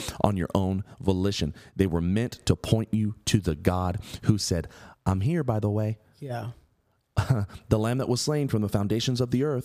on your own volition. They were meant to point you to the God who said, I'm here, by the way. Yeah. the Lamb that was slain from the foundations of the